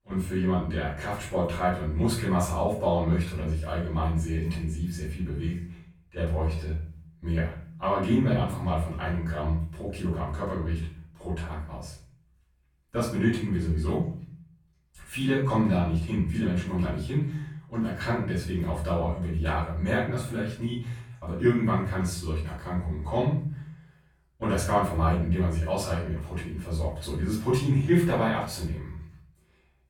und für jemanden, der Kraftsport treibt und Muskelmasse aufbauen möchte oder sich allgemein sehr intensiv, sehr viel bewegt, der bräuchte mehr. Aber gehen wir einfach mal von einem Gramm pro Kilogramm Körpergewicht pro Tag aus. Das benötigen wir sowieso viele kommen da nicht hin viele menschen kommen da nicht hin und erkranken deswegen auf dauer über die jahre merken das vielleicht nie aber irgendwann kann es zu solchen erkrankungen kommen und das kann man vermeiden indem man sich ausreichend mit protein versorgt so dieses protein hilft dabei abzunehmen